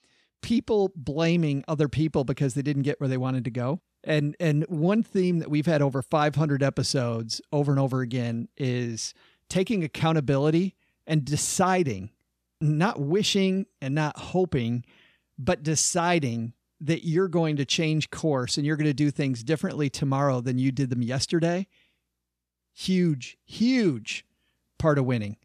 people blaming other people because they didn't get where they wanted to go? And and one theme that we've had over five hundred episodes over and over again is taking accountability and deciding, not wishing and not hoping. But deciding that you're going to change course and you're going to do things differently tomorrow than you did them yesterday, huge, huge part of winning.